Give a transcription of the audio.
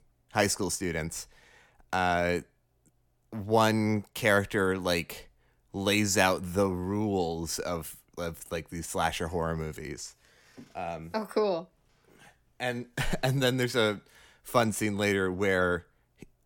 high school students uh, one character like lays out the rules of of like these slasher horror movies. Um, oh cool, and and then there's a fun scene later where